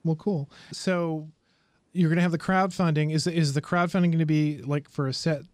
well cool so you're gonna have the crowdfunding is, is the crowdfunding gonna be like for a set